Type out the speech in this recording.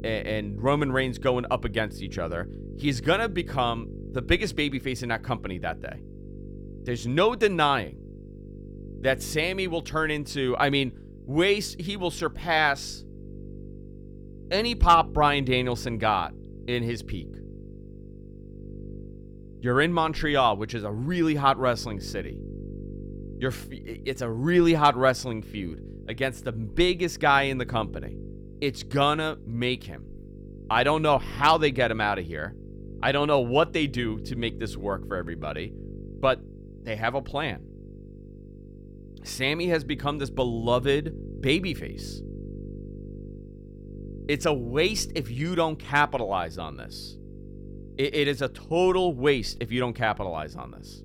and and Roman Reigns going up against each other. He's going to become the biggest babyface in that company that day. There's no denying that Sammy will turn into, I mean, ways he will surpass any pop Brian Danielson got in his peak you're in Montreal which is a really hot wrestling city you're f- it's a really hot wrestling feud against the biggest guy in the company it's gonna make him i don't know how they get him out of here i don't know what they do to make this work for everybody but they have a plan sammy has become this beloved babyface it's a waste if you don't capitalize on this. It, it is a total waste if you don't capitalize on this.